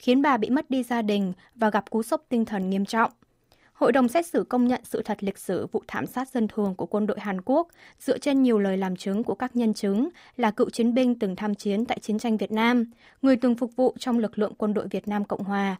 khiến bà bị mất đi gia đình và gặp cú sốc tinh thần nghiêm trọng. Hội đồng xét xử công nhận sự thật lịch sử vụ thảm sát dân thường của quân đội Hàn Quốc dựa trên nhiều lời làm chứng của các nhân chứng là cựu chiến binh từng tham chiến tại chiến tranh Việt Nam, người từng phục vụ trong lực lượng quân đội Việt Nam Cộng hòa